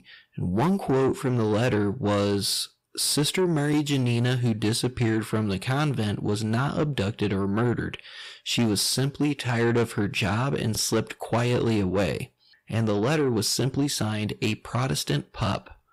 and one quote from the letter was. Sister Mary Janina, who disappeared from the convent, was not abducted or murdered. She was simply tired of her job and slipped quietly away. And the letter was simply signed, a Protestant Pup.